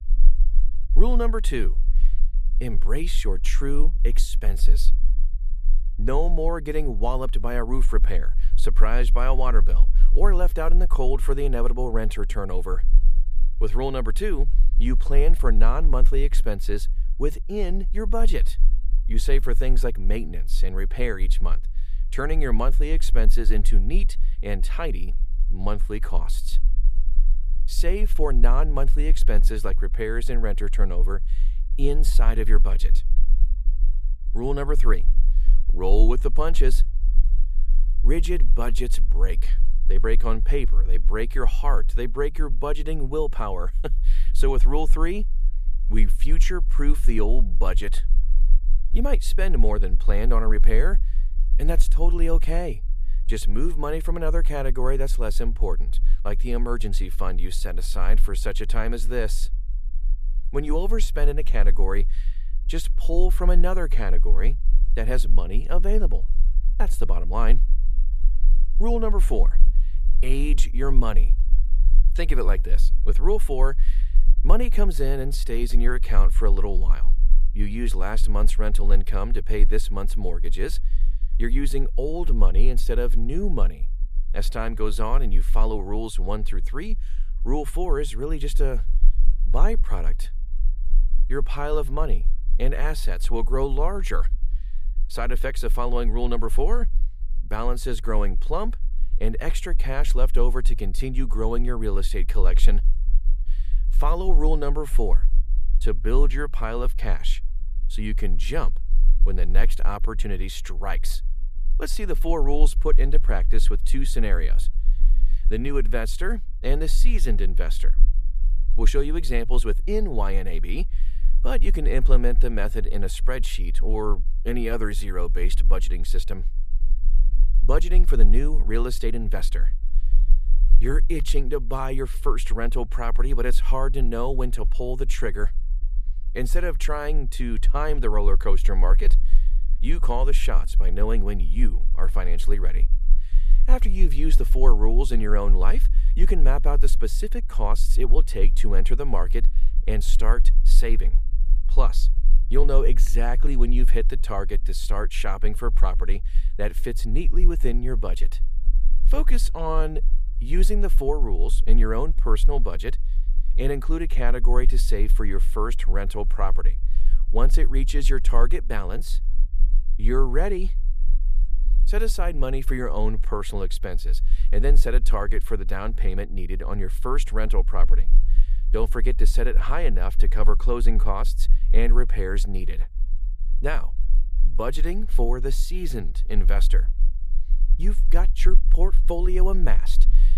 Rule number two Embrace your true expenses. No more getting walloped by a roof repair, surprised by a water bill, or left out in the cold for the inevitable renter turnover. With rule number two, you plan for non monthly expenses within your budget. You save for things like maintenance and repair each month, turning your monthly expenses into neat and tidy monthly costs. Save for non monthly expenses like repairs and renter turnover inside of your budget. Rule number three roll with the punches. Rigid budgets break. They break on paper, they break your heart, they break your budgeting willpower. so, with Rule three, we future proof the old budget. You might spend more than planned on a repair, and that's totally okay. Just move money from another category that's less important, like the emergency fund you set aside for such a time as this. When you overspend in a category, just pull from another category that has money available. That's the bottom line. Rule number four age your money. Think of it like this with Rule four, money comes in and stays in your account for a little while. You use last month's rental income to pay this month's mortgages. You're using old money instead of new money. As time goes on and you follow rules one through three, rule four is really just a byproduct. Your pile of money and assets will grow larger. Side effects of following rule number four balances growing plump and extra cash left over to continue growing your real estate collection. Follow rule number four. To build your pile of cash so you can jump when the next opportunity strikes. Let's see the four rules put into practice with two scenarios the new investor and the seasoned investor. We'll show you examples within YNAB, but you can implement the method in a spreadsheet or any other zero based budgeting system. Budgeting for the new real estate investor. You're itching to buy your first rental property, but it's hard to know when to pull the trigger. Instead of trying to time the roller coaster market, you call the shots by knowing when you are financially ready. After you've used the four rules in your own life, you can map out the specific costs it will take to enter the market and start saving. Plus, you'll know exactly when you've hit the target to start shopping for property that fits neatly within your budget. Focus on using the four rules in your own personal budget. And include a category to save for your first rental property. Once it reaches your target balance, you're ready. Set aside money for your own personal expenses and then set a target for the down payment needed on your first rental property. Don't forget to set it high enough to cover closing costs and repairs needed. Now, budgeting for the seasoned investor. You've got your portfolio amassed.